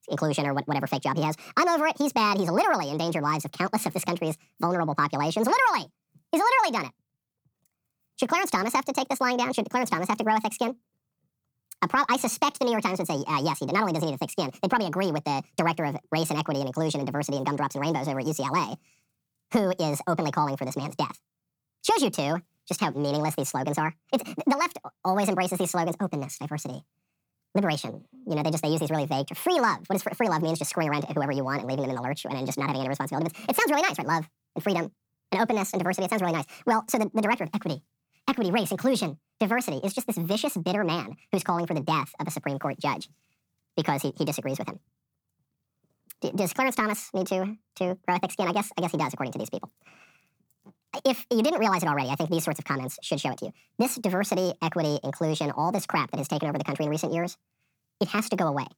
inclusion or what, whatever fake job he has. I'm over it. He's bad. He's literally endangered lives of countless of this country's vulnerable populations. Literally, he's literally done it. Should Clarence Thomas have to take this lying down? Should Clarence Thomas have to grow a thick skin? A prob- I suspect the New York Times would say, uh, yes, he did. Not only does he need a thick skin, they'd probably agree with the director of race and equity and inclusion and diversity and gumdrops and rainbows over at UCLA, who is openly calling for this man's death. Shows you, too, just how meaningless these slogans are. It's, the, the left always embraces these slogans openness, diversity. Liberation. You know, they just they use these really vague terms. Free love. What does fr- free love mean? Just screwing around to whoever you want and leaving them in the lurch and, and just not having any responsibility. But it's, it sounds really nice, right? Love and freedom and openness and diversity. It sounds really nice. Well, so the, the director of equity, equity, race, inclusion, diversity is just this vicious, bitter man who's calling for the death of a Supreme Court judge because he, he disagrees with him. Does Clarence Thomas need to to grow a thick skin? I guess I guess he does, according to these people. If you didn't realize it already, I think these sorts of comments should show it to you. This diversity, equity, inclusion, all this crap that has taken over the country in recent years, it has to go away.